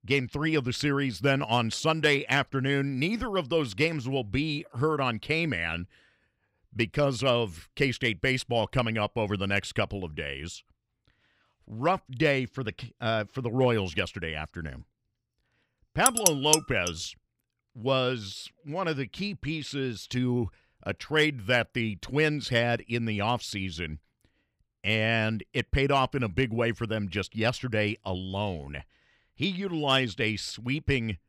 Game three of the series, then on Sunday afternoon. Neither of those games will be heard on K-Man. Because of K State baseball coming up over the next couple of days. Rough day for the uh, for the Royals yesterday afternoon. Pablo Lopez was one of the key pieces to a trade that the Twins had in the offseason, and it paid off in a big way for them just yesterday alone. He utilized a sweeping